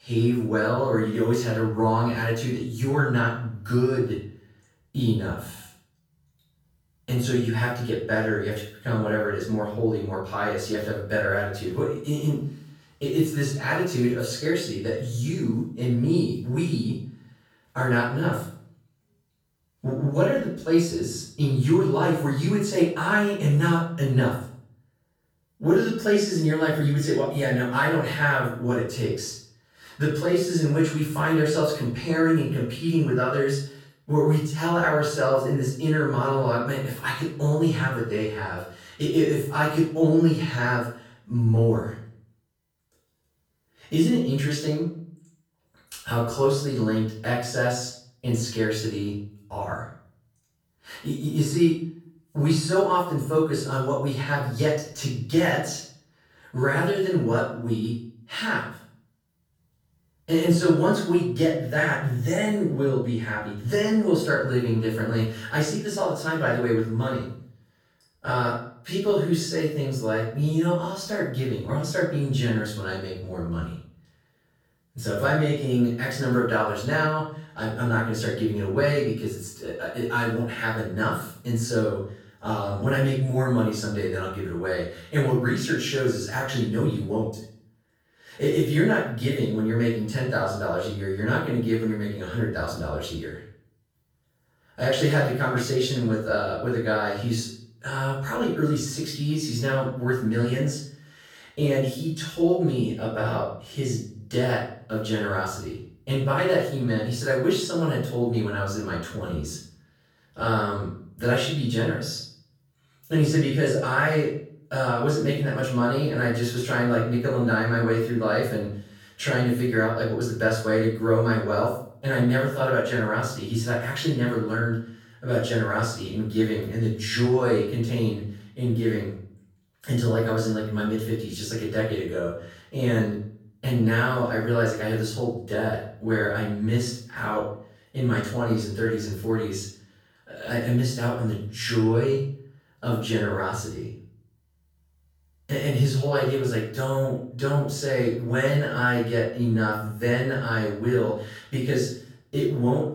well, or you always had a wrong attitude that you're not good enough. And so you have to get better. You have to become whatever it is more holy, more pious. You have to have a better attitude. It's this attitude of scarcity that you and me, we are not enough. What are the places in your life where you would say, I am not enough? What are the places in your life where you would say, well, yeah, no, I don't have what it takes? The places in which we find ourselves comparing and competing with others, where we tell ourselves in this inner monologue, man, if I could only have what they have, if I could only have more. Isn't it interesting how closely linked excess and scarcity are? You see, we so often focus on what we have yet to get, rather than what we have. And so, once we get that, then we'll be happy. Then we'll start living differently. I see this all the time, by the way, with money. Uh, people who say things like, "You know, I'll start giving or I'll start being generous when I make more money." And so, if I'm making X number of dollars now, I'm not going to start giving it away because it's I won't have enough. And so. Um, when I make more money someday, then I'll give it away. And what research shows is actually, no, you won't. If you're not giving when you're making $10,000 a year, you're not going to give when you're making $100,000 a year. I actually had a conversation with, uh, with a guy. He's uh, probably early 60s, he's now worth millions. And he told me about his debt of generosity. And by that, he meant, he said, I wish someone had told me when I was in my 20s um, that I should be generous. And he said, because I, uh, wasn't making that much money, and I just was trying to like nickel and dime my way through life, and trying to figure out like what was the best way to grow my wealth. And I never thought about generosity. He said I actually never learned about generosity and giving and the joy contained in giving until like I was in like my mid fifties, just like a decade ago. And and now I realize like I have this whole debt where I missed out in my twenties and thirties and forties. I, I missed out on the joy. Of generosity, and his whole idea was like, "Don't, don't say when I get enough, then I will, because it won't